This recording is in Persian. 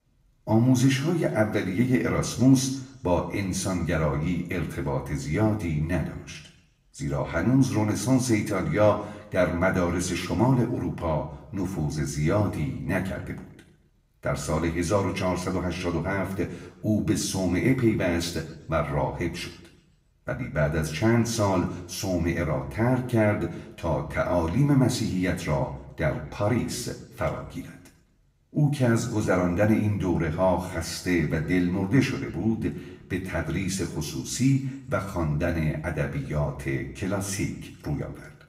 آموزش های اولیه اراسموس با انسانگرایی ارتباط زیادی نداشت. زیرا هنوز رونسانس ایتالیا در مدارس شمال اروپا نفوذ زیادی نکرده بود. در سال 1487 او به سومعه پیوست و راهب شد. ولی بعد از چند سال سومعه را ترک کرد تا تعالیم مسیحیت را در پاریس فراگیرد. او که از گذراندن این دوره ها خسته و دل مرده شده بود به تدریس خصوصی و خواندن ادبیات کلاسیک روی آورد.